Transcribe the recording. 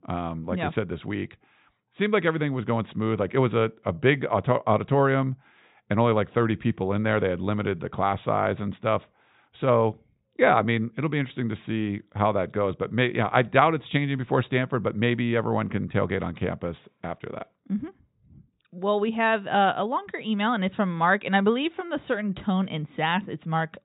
um, like i yeah. said this week it seemed like everything was going smooth like it was a, a big auditorium and only like 30 people in there they had limited the class size and stuff so yeah, I mean, it'll be interesting to see how that goes. But may, yeah, I doubt it's changing before Stanford. But maybe everyone can tailgate on campus after that. Mm-hmm. Well, we have uh, a longer email, and it's from Mark, and I believe from the certain tone in sass. It's Mark